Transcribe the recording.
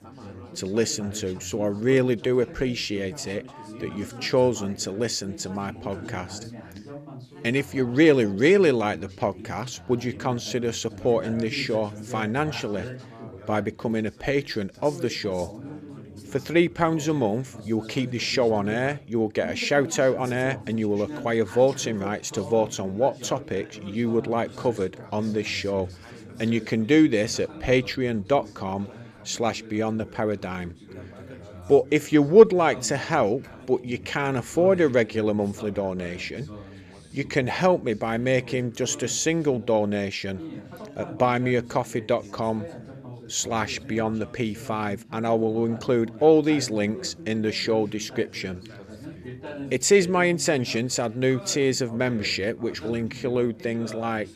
to listen to so i really do appreciate it that you've chosen to listen to my podcast and if you really really like the podcast would you consider supporting this show financially by becoming a patron of the show for 3 pounds a month you will keep the show on air you'll get a shout out on air and you will acquire voting rights to vote on what topics you would like covered on this show and you can do this at patreon.com Slash beyond the paradigm. But if you would like to help but you can't afford a regular monthly donation, you can help me by making just a single donation at buymeacoffee.com slash beyond the p5 and I will include all these links in the show description. It is my intention to add new tiers of membership which will include things like